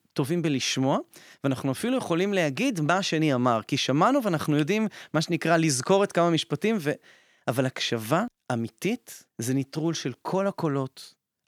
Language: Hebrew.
טובים בלשמוע, ואנחנו אפילו יכולים להגיד מה השני אמר, כי שמענו ואנחנו יודעים, מה שנקרא, לזכור את כמה משפטים ו... אבל הקשבה אמיתית זה נטרול של כל הקולות.